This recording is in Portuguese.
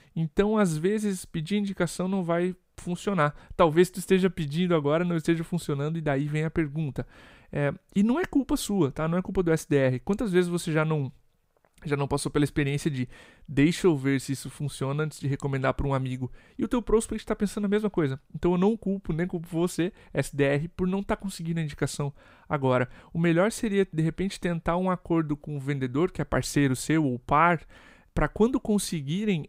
Então, às vezes pedir indicação não vai funcionar. Talvez tu esteja pedindo agora não esteja funcionando e daí vem a pergunta. É, e não é culpa sua, tá? Não é culpa do SDR. Quantas vezes você já não já não passou pela experiência de deixa eu ver se isso funciona antes de recomendar para um amigo. E o teu prospect está pensando a mesma coisa. Então eu não culpo, nem culpo você, SDR, por não estar conseguindo a indicação agora. O melhor seria, de repente, tentar um acordo com o vendedor, que é parceiro seu ou par, para quando conseguirem